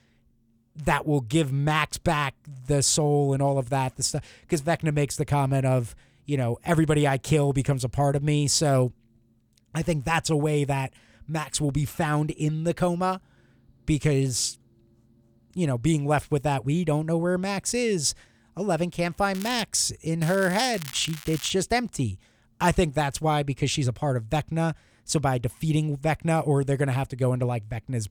that will give Max back the soul and all of that. The stuff, because Vecna makes the comment of, you know, everybody I kill becomes a part of me. So I think that's a way that Max will be found in the coma because, you know, being left with that, we don't know where Max is. Eleven can't find Max in her head, she, it's just empty. I think that's why, because she's a part of Vecna. So by defeating Vecna, or they're gonna have to go into like Vecna's